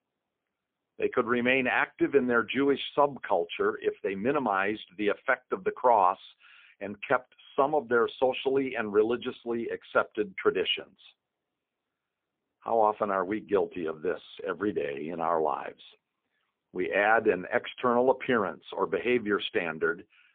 They could remain active in their Jewish subculture if they minimized the effect of the cross. And kept some of their socially and religiously accepted traditions. How often are we guilty of this every day in our lives? We add an external appearance or behavior standard